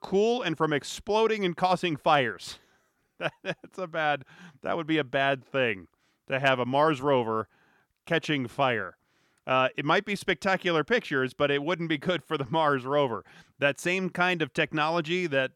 cool and from exploding and causing fires. That's a bad that would be a bad thing to have a Mars rover catching fire. Uh, it might be spectacular pictures, but it wouldn't be good for the Mars rover. That same kind of technology that